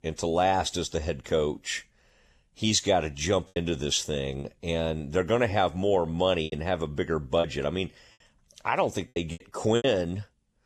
and to last as the head coach, he's got to jump into this thing. And they're going to have more money and have a bigger budget. I mean, I don't think they get Quinn,